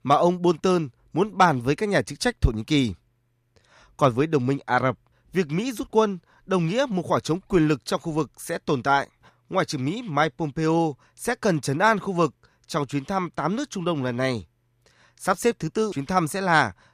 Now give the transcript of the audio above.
mà ông Bolton muốn bàn với các nhà chức trách Thổ Nhĩ Kỳ. Còn với đồng minh Ả Rập, việc Mỹ rút quân đồng nghĩa một khoảng trống quyền lực trong khu vực sẽ tồn tại. Ngoài trừ Mỹ Mike Pompeo sẽ cần trấn an khu vực trong chuyến thăm 8 nước Trung Đông lần này. Sắp xếp thứ tư chuyến thăm sẽ là